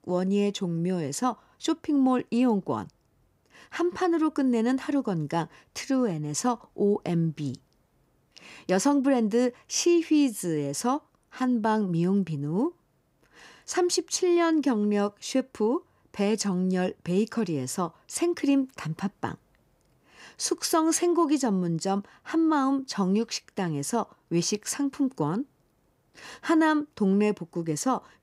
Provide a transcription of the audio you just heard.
원예의 종묘에서 쇼핑몰 이용권. 한 판으로 끝내는 하루 건강, 트루엔에서 OMB. 여성 브랜드 시휘즈에서 한방 미용 비누. 37년 경력 셰프, 배정렬 베이커리에서 생크림 단팥빵. 숙성 생고기 전문점 한마음 정육식당에서 외식 상품권. 하남 동네복국에서